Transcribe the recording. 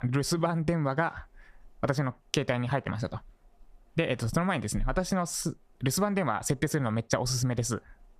番電話が私の携帯に入ってましたと。で、えっと、その前にですね、私の留守番電話設定するのめっちゃおすすめです